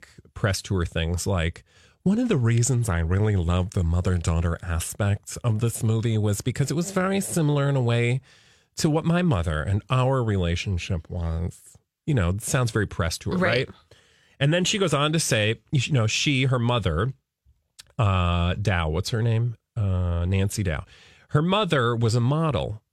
press tour things. Like one of the reasons I really love the mother-daughter aspects of this movie was because it was very similar in a way. To so what my mother and our relationship was, you know, sounds very pressed to her, right. right? And then she goes on to say, you know, she, her mother, uh, Dow, what's her name? Uh, Nancy Dow. Her mother was a model.